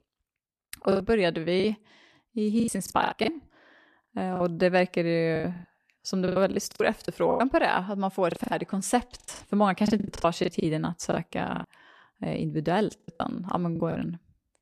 Och då började vi i Hisingsparken. Och det verkar ju som det var väldigt stor efterfrågan på det, att man får ett färdigt koncept, för många kanske inte tar sig tiden att söka individuellt, utan att man går en